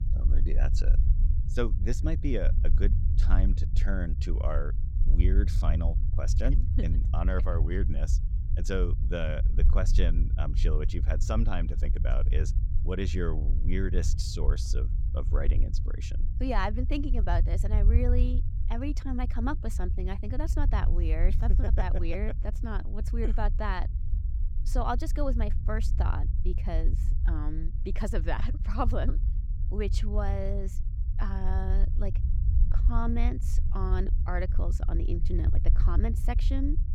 So maybe really, that's it. So this might be a, a good time to turn to our weird final question in honor of our weirdness. And so the the question, um, Sheila, which you've had some time to think about is what is your weirdest source of, of writing inspiration? So yeah, I've been thinking about this and I really every time I come up with something, I think, Oh, that's not that weird. That's not that weird. That's not what's weird about that. So I'll just go with my first thought because um, because of that problem, which was uh, like comments on articles on the internet, like the comments section.